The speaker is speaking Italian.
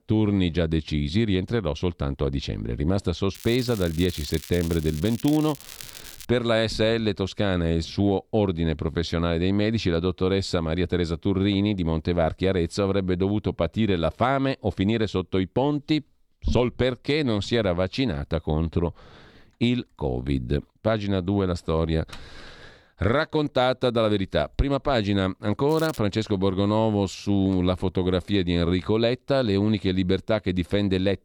turni già decisi rientrerò soltanto a dicembre rimasta sospesa dal 10 settembre del 21 per la SL Toscana e il suo ordine professionale dei medici, la dottoressa Maria Teresa Turrini di Montevarchi, Arezzo, avrebbe dovuto patire la fame o finire sotto i ponti sol perché non si era vaccinata contro il Covid. Pagina 2 la storia. Raccontata dalla verità. Prima pagina ancora, Francesco Borgonovo sulla fotografia di Enrico Letta. Le uniche libertà che difende